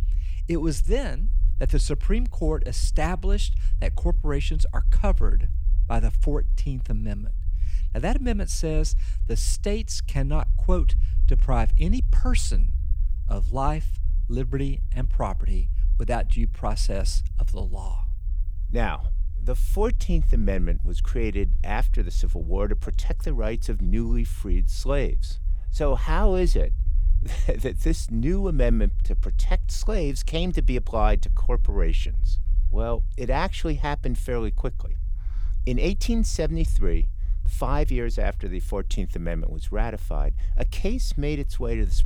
It was then that the Supreme Court established that corporations are covered by the 14th Amendment. Now, that amendment says the states cannot, quote, deprive any person. Of life, liberty, and property without due process of the law. Now, the 14th Amendment was created after the Civil War to protect the rights of newly freed slaves. So, how is it that this new amendment to protect slaves came to be applied to corporations? Well, it actually happened fairly quickly. In 1873, five years after the 14th Amendment was ratified, a case made its way to the